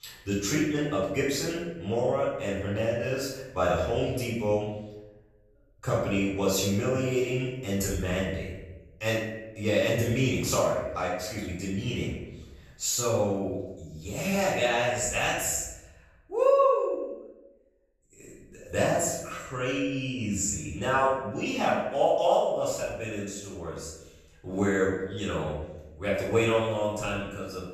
The treatment of Gibson, Mora, and Hernandez by the Home Depot company was humiliating and demanding. And, yeah, and demeaning. Sorry. I, excuse me, demeaning. So, yeah, guys, that's. Woo! that's crazy now we have all, all of us have been in stores where you know we have to wait on a long time because of